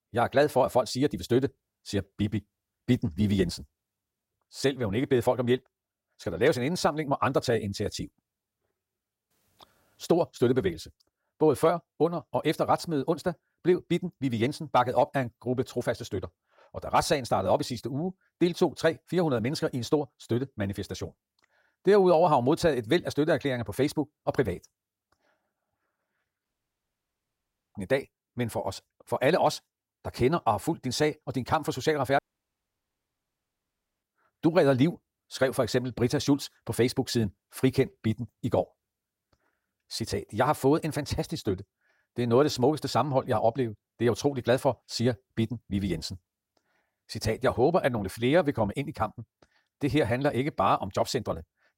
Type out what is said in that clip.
Jeg er glad for, at folk siger, de vil støtte, siger B- B- Bitten Vivi Jensen. Selv vil hun ikke bede folk om hjælp. Skal der laves en indsamling, må andre tage initiativ. Stor støttebevægelse. Både før, under og efter retsmødet onsdag blev Bitten Vivi Jensen bakket op af en gruppe trofaste støtter. Og da retssagen startede op i sidste uge, deltog 300-400 mennesker i en stor støttemanifestation. Derudover har hun modtaget et væld af støtteerklæringer på Facebook, og privat. byretten i dag, men for, os, for alle os, der kender og har fuldt din sag og din kamp for social retfærdighed, Du redder liv, skrev for eksempel Britta Schulz på Facebook-siden Frikend Bitten i går. Citat. Jeg har fået en fantastisk støtte. Det er noget af det smukkeste sammenhold, jeg har oplevet. Det er jeg utrolig glad for, siger Bitten Vivi Jensen. Citat, jeg håber, at nogle af flere vil komme ind i kampen. Det her handler ikke bare om jobcentrene.